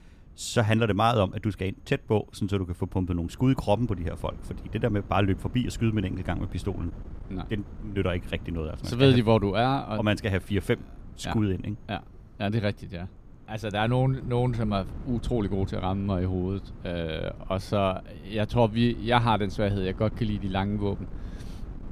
så handler det meget om, at du skal ind tæt på, så du kan få pumpet nogle skud i kroppen på de her folk. Fordi det der med bare at løbe forbi og skyde med en enkelt gang med pistolen, Nej. den nytter ikke rigtig noget af. Altså så ved have, de, hvor du er. Og, og man skal have 4-5 skud ja. ind, ikke? Ja. ja. det er rigtigt, ja. Altså, der er nogen, nogen, som er utrolig gode til at ramme mig i hovedet. Øh, og så, jeg tror, vi, jeg har den sværhed, jeg godt kan lide de lange våben.